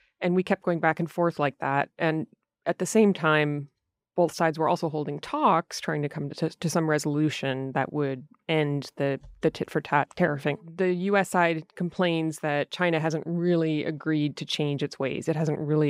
And we kept going back and forth like that. And at the same time, both sides were also holding talks trying to come to, to some resolution that would end the, the tit-for-tat tariffing. the u.s. side complains that china hasn't really agreed to change its ways. it hasn't really